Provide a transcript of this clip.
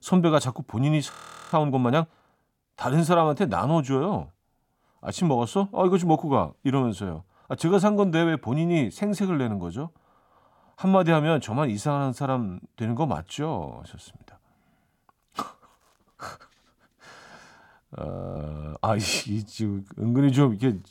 선배가 자꾸 본인이 사온 것마냥 다른 사람한테 나눠 줘요. 아침 먹었어? 아이것좀 먹고 가. 이러면서요. 아 제가 산 건데 왜 본인이 생색을 내는 거죠? 한 마디 하면 저만 이상한 사람 되는 거 맞죠? 졌습니다. 어, 아, 이지 은근히 좀이게